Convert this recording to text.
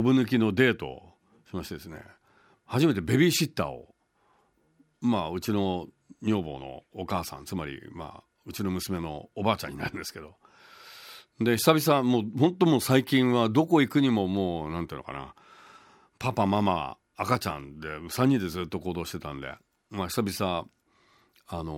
ぶ抜きのデートをしましてですね初めてベビーシッターをまあうちの女房のお母さんつまりまあうちの娘のおばあちゃんになるんですけどで久々もう本当もう最近はどこ行くにももうなんていうのかなパパママ赤ちゃんで3人でずっと行動してたんで、まあ、久々、あの